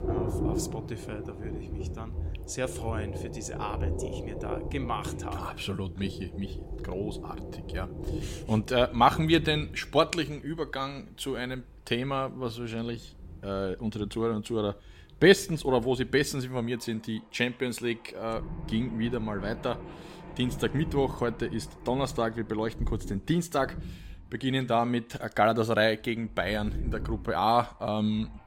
Auf Spotify, da würde ich mich dann sehr freuen für diese Arbeit, die ich mir da gemacht habe. Absolut, Michi, Michi, großartig, ja. Und äh, machen wir den sportlichen Übergang zu einem Thema, was wahrscheinlich äh, unsere Zuhörerinnen und Zuhörer bestens oder wo sie bestens informiert sind, die Champions League äh, ging wieder mal weiter, Dienstag, Mittwoch, heute ist Donnerstag, wir beleuchten kurz den Dienstag. Beginnen da mit Galatasaray gegen Bayern in der Gruppe A. Ähm,